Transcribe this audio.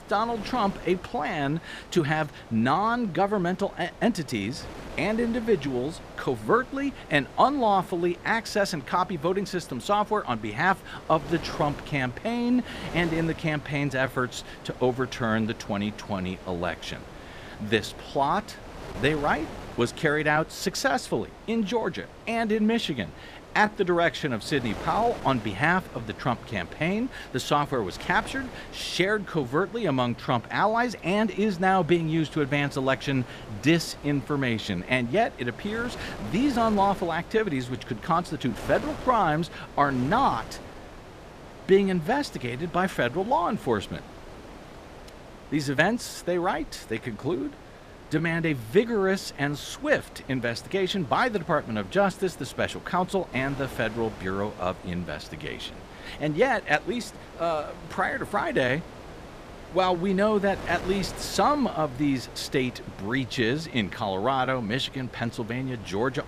Donald Trump a plan to have non governmental entities. And individuals covertly and unlawfully access and copy voting system software on behalf of the Trump campaign and in the campaign's efforts to overturn the 2020 election. This plot, they write. Was carried out successfully in Georgia and in Michigan at the direction of Sidney Powell on behalf of the Trump campaign. The software was captured, shared covertly among Trump allies, and is now being used to advance election disinformation. And yet, it appears these unlawful activities, which could constitute federal crimes, are not being investigated by federal law enforcement. These events, they write, they conclude, demand a vigorous and swift investigation by the department of justice, the special counsel, and the federal bureau of investigation. and yet, at least uh, prior to friday, while we know that at least some of these state breaches in colorado, michigan, pennsylvania, georgia